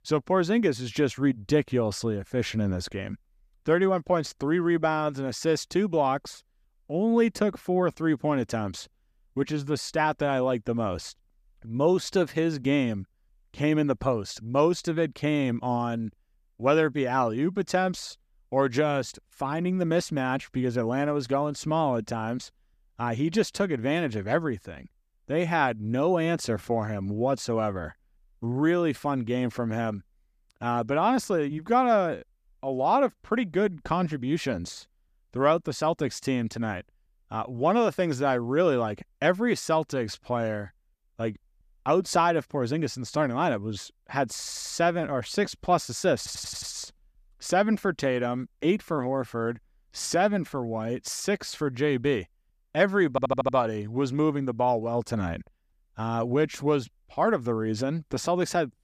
So Porzingis is just ridiculously efficient in this game. 31 points, three rebounds and assists, two blocks, only took four three point attempts. Which is the stat that I like the most. Most of his game came in the post. Most of it came on whether it be alley-oop attempts or just finding the mismatch because Atlanta was going small at times. Uh, he just took advantage of everything. They had no answer for him whatsoever. Really fun game from him. Uh, but honestly, you've got a, a lot of pretty good contributions throughout the Celtics team tonight. Uh, one of the things that I really like every Celtics player, like outside of Porzingis in the starting lineup, was had seven or six plus assists. Seven for Tatum, eight for Horford, seven for White, six for JB. Everybody was moving the ball well tonight, uh, which was part of the reason the Celtics had